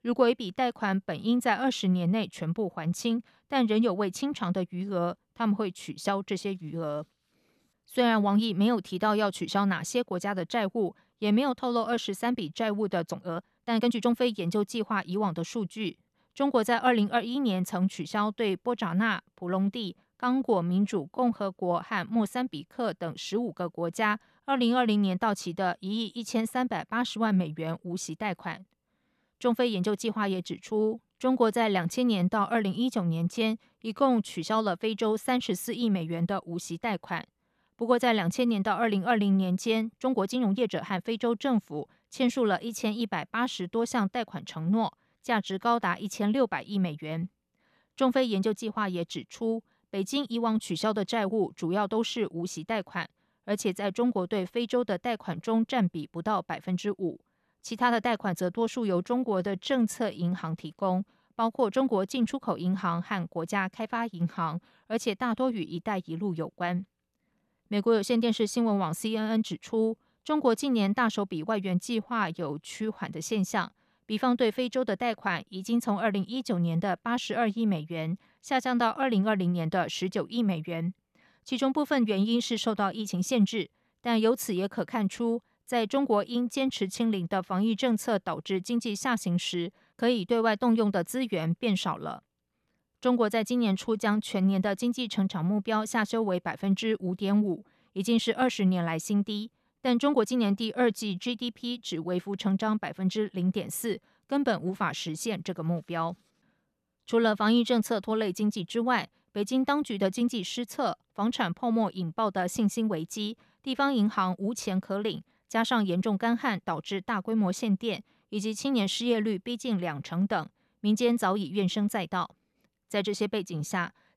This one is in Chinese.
如果一笔贷款本应在二十年内全部还清，但仍有未清偿的余额，他们会取消这些余额。虽然王毅没有提到要取消哪些国家的债务，也没有透露二十三笔债务的总额。但根据中非研究计划以往的数据，中国在二零二一年曾取消对波扎纳、普隆蒂、刚果民主共和国和莫桑比克等十五个国家二零二零年到期的一亿一千三百八十万美元无息贷款。中非研究计划也指出，中国在两千年到二零一九年间一共取消了非洲三十四亿美元的无息贷款。不过，在两千年到二零二零年间，中国金融业者和非洲政府。签署了一千一百八十多项贷款承诺，价值高达一千六百亿美元。中非研究计划也指出，北京以往取消的债务主要都是无息贷款，而且在中国对非洲的贷款中占比不到百分之五。其他的贷款则多数由中国的政策银行提供，包括中国进出口银行和国家开发银行，而且大多与“一带一路”有关。美国有线电视新闻网 CNN 指出。中国近年大手笔外援计划有趋缓的现象，比方对非洲的贷款已经从二零一九年的八十二亿美元下降到二零二零年的十九亿美元。其中部分原因是受到疫情限制，但由此也可看出，在中国因坚持清零的防疫政策导致经济下行时，可以对外动用的资源变少了。中国在今年初将全年的经济成长目标下修为百分之五点五，已经是二十年来新低。但中国今年第二季 GDP 只微幅成长百分之零点四，根本无法实现这个目标。除了防疫政策拖累经济之外，北京当局的经济失策、房产泡沫引爆的信心危机、地方银行无钱可领，加上严重干旱导致大规模限电，以及青年失业率逼近两成等，民间早已怨声载道。在这些背景下，